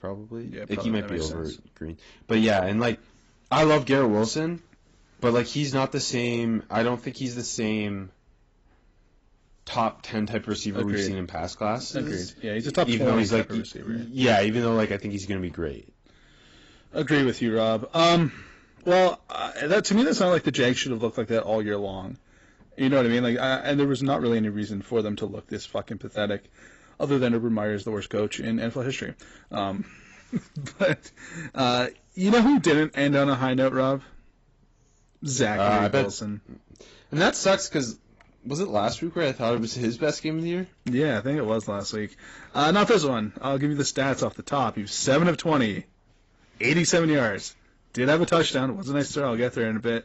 Yeah, probably. Icky might that be over sense. Green. But yeah, and like, I love Garrett Wilson, but like, he's not the same. I don't think he's the same top 10 type receiver Agreed. we've seen in past class. Agreed. Yeah, he's a top even 10, though he's 10 like, type of receiver. Yeah, even though like, I think he's going to be great. Agree with you, Rob. Um, Well, uh, that to me, that's not like the Jags should have looked like that all year long. You know what I mean? Like, I, and there was not really any reason for them to look this fucking pathetic. Other than Urban Myers, the worst coach in NFL history. Um, but uh, you know who didn't end on a high note, Rob? Zachary uh, Wilson. Bet. And that sucks because was it last week where I thought it was his best game of the year? Yeah, I think it was last week. Uh, not this one. I'll give you the stats off the top. He was 7 of 20, 87 yards, did have a touchdown. It was a nice throw. I'll get there in a bit.